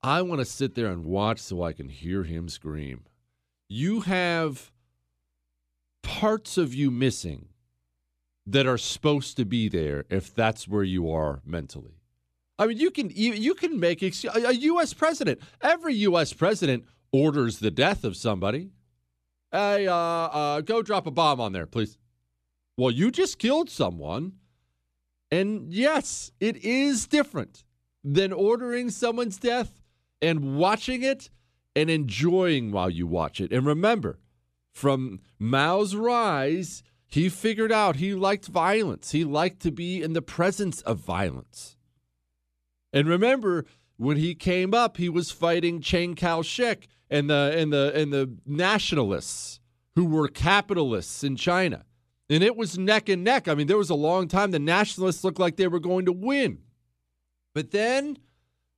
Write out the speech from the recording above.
I want to sit there and watch so I can hear him scream. You have parts of you missing that are supposed to be there. If that's where you are mentally, I mean, you can you can make ex- a U.S. president. Every U.S. president orders the death of somebody. Hey, uh, uh, go drop a bomb on there, please. Well, you just killed someone, and yes, it is different than ordering someone's death. And watching it and enjoying while you watch it. And remember, from Mao's rise, he figured out he liked violence. He liked to be in the presence of violence. And remember, when he came up, he was fighting Chiang Kai shek and the nationalists who were capitalists in China. And it was neck and neck. I mean, there was a long time the nationalists looked like they were going to win. But then.